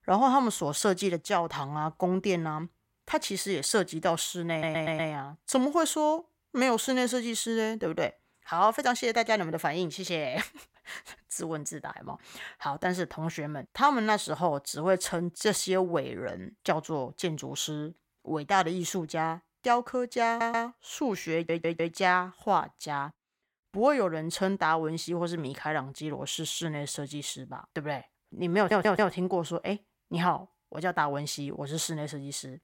然后他们所设计的教堂啊、宫殿啊，它其实也涉及到室内啊，怎么会说没有室内设计师呢？对不对？好，非常谢谢大家你们的反应，谢谢。自问自答嘛。好，但是同学们，他们那时候只会称这些伟人叫做建筑师、伟大的艺术家、雕刻家、数学家、画家。不会有人称达文西或是米开朗基罗是室内设计师吧？对不对？你没有听过说，哎，你好，我叫达文西，我是室内设计师